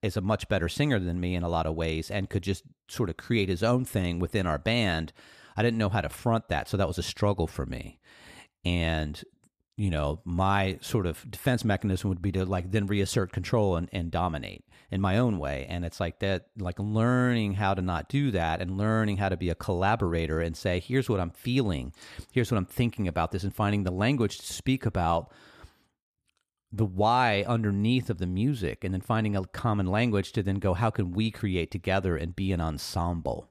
is a much better singer than me in a lot of ways and could just sort of create his own thing within our band, I didn't know how to front that. So that was a struggle for me. And you know my sort of defense mechanism would be to like then reassert control and, and dominate in my own way and it's like that like learning how to not do that and learning how to be a collaborator and say here's what i'm feeling here's what i'm thinking about this and finding the language to speak about the why underneath of the music and then finding a common language to then go how can we create together and be an ensemble